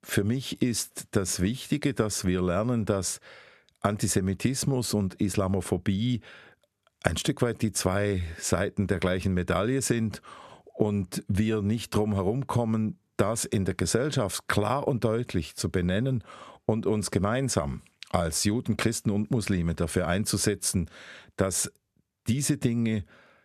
für mich ist das Wichtige, dass wir lernen, dass Antisemitismus und Islamophobie ein Stück weit die zwei Seiten der gleichen Medaille sind und wir nicht drum herumkommen, kommen, das in der Gesellschaft klar und deutlich zu benennen und uns gemeinsam als Juden, Christen und Muslime dafür einzusetzen, dass diese Dinge,